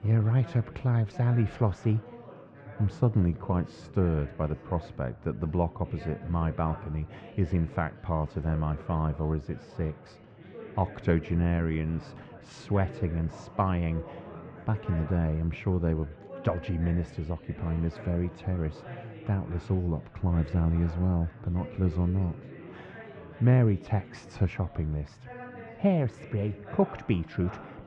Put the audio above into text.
You're right up Clive's Alley, Flossie. I'm suddenly quite stirred by the prospect that the block opposite my balcony is in fact part of MI5, or is it six? Octogenarians sweating and spying. Back in the day, I'm sure they were dodgy ministers occupying this very terrace. Doubtless all up Clive's Alley as well, binoculars or not. Mary texts her shopping list. Hairspray, cooked beetroot,